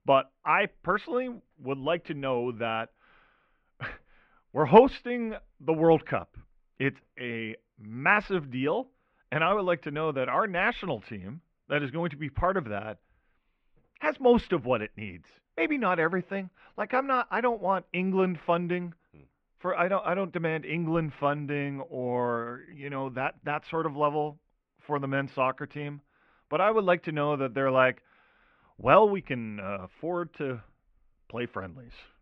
but I personally would like to know that we're hosting the World Cup. It's a massive deal. And I would like to know that our national team that is going to be part of that has most of what it needs. Maybe not everything. Like I'm not I don't want England funding for I don't I don't demand England funding or, you know, that that sort of level for the men's soccer team. But I would like to know that they're like, well, we can afford to play friendlies